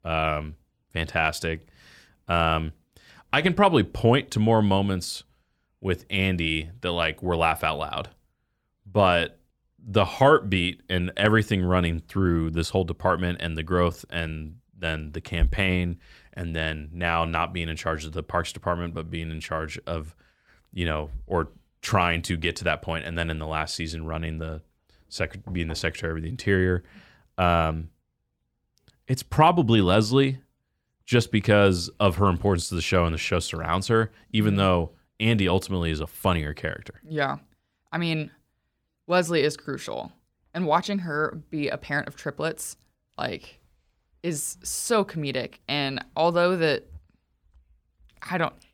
fantastic. Um, I can probably point to more moments with Andy that like were laugh out loud, but the heartbeat and everything running through this whole department and the growth and then the campaign. And then now not being in charge of the parks department, but being in charge of, you know, or trying to get to that point, and then in the last season running the, sec- being the secretary of the interior, um, it's probably Leslie, just because of her importance to the show and the show surrounds her. Even though Andy ultimately is a funnier character. Yeah, I mean, Leslie is crucial, and watching her be a parent of triplets, like is so comedic and although that i don't